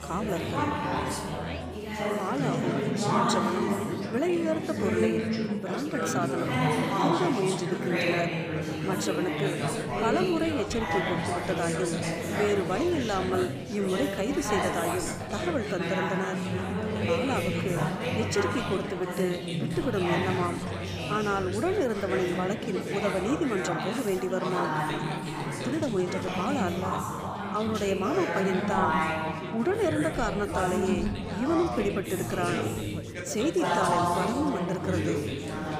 காவலர்கள் பாலாவும் மற்றவனும் விலையுயர்ந்த பொருளை பிராண்டட் சாதனம் திருட முயன்றிருக்கின்றனர் மற்றவனுக்கு பல முறை எச்சரிக்கை கொடுத்து விட்டதாயும் வேறு வழியில்லாமல் இம்முறை கைது செய்ததாயும் தகவல் தந்திருந்தனர் பாலாவுக்கு எச்சரிக்கை கொடுத்துவிட்டு விட்டுவிடும் எண்ணமாம் ஆனால் உடன் இருந்தவனின் வழக்கில் உதவ நீதிமன்றம் போக வேண்டி வருமாம் திருட முயன்றது பாலா அல்ல அவனுடைய மாமா பையன்தான் உடன் இருந்த காரணத்தாலேயே இவனும் பிடிபட்டிருக்கிறான் செய்தித்தாளில் படமும் வந்திருக்கிறது